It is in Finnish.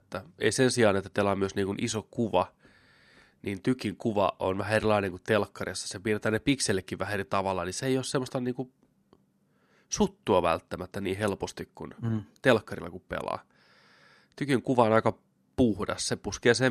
ei sen sijaan, että teillä on myös niin kuin iso kuva, niin tykin kuva on vähän erilainen kuin telkkarissa. Se piirretään ne pikselekin vähän eri tavalla, niin se ei ole semmoista niin kuin suttua välttämättä niin helposti kuin mm-hmm. telkkarilla, kun pelaa. Tykin kuva on aika puhdas. Se puskee